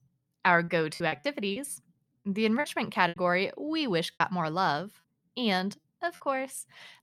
our go-to activities, the enrichment category we wish got more love, and of course,